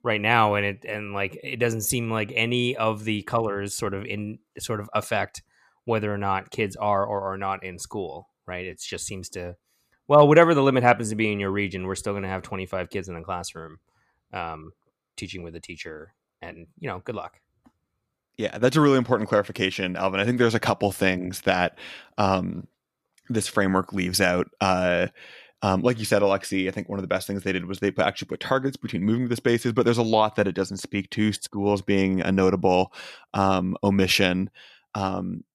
right now and it and like it doesn't seem like any of the colors sort of in sort of affect whether or not kids are or are not in school right it just seems to well whatever the limit happens to be in your region we're still going to have 25 kids in the classroom um, teaching with a teacher and you know good luck yeah, that's a really important clarification, Alvin. I think there's a couple things that um, this framework leaves out. Uh, um, like you said, Alexi, I think one of the best things they did was they put, actually put targets between moving the spaces, but there's a lot that it doesn't speak to, schools being a notable um, omission. Um,